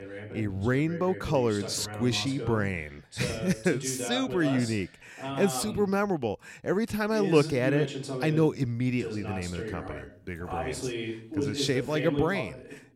a rainbow colored squishy brain it's super unique and super memorable every time i look at it i know immediately the name of the company bigger brains because it's shaped like a brain